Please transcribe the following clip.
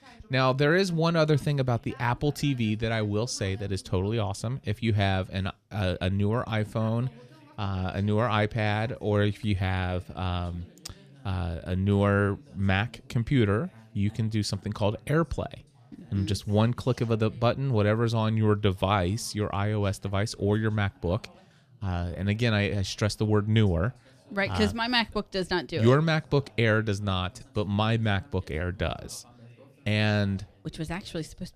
Now there is one other thing about the Apple TV that I will say that is totally awesome. If you have an a, a newer iPhone, uh, a newer iPad, or if you have um, uh, a newer Mac computer. You can do something called AirPlay mm-hmm. and just one click of the button, whatever's on your device, your iOS device or your MacBook. Uh, and again, I, I stress the word newer. Right. Because uh, my MacBook does not do your it. Your MacBook Air does not. But my MacBook Air does. And which was actually supposed